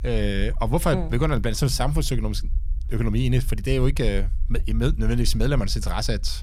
Øh, og hvorfor mm. begynder man blandt andet samfundsøkonomisk økonomi ind Fordi det er jo ikke øh, med, nødvendigvis medlemmernes interesse, at